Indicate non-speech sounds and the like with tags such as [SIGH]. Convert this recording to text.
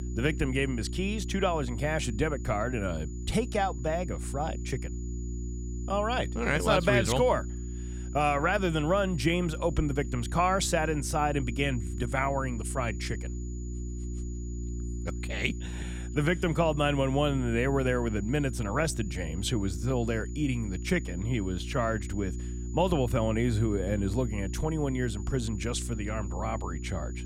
The victim gave him his keys, $2 in cash, a debit card, and a takeout bag of fried chicken. All right. All right well, not that's not a bad reasonable. score. Uh, rather than run, James opened the victim's car, sat inside, and began devouring the fried chicken. Okay. [LAUGHS] the victim called 911, and they were there within minutes and arrested James, who was still there eating the chicken. He was charged with multiple felonies who, and is looking at 21 years in prison just for the armed robbery charge.